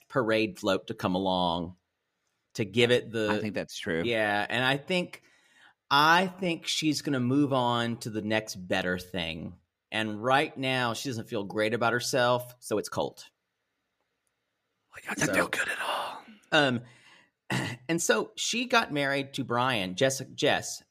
parade float to come along to give it the. I think that's true. Yeah, and I think I think she's going to move on to the next better thing. And right now she doesn't feel great about herself, so it's cult. not well, yeah, so, feel good at all. Um, and so she got married to Brian, Jessica, Jess,